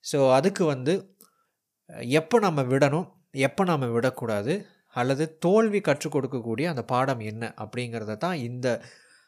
so அதுக்கு வந்து எப்போ நம்ம விடணும் எப்போ நாம் விடக்கூடாது அல்லது தோல்வி கற்றுக் கொடுக்கக்கூடிய அந்த பாடம் என்ன அப்படிங்கிறத தான் இந்த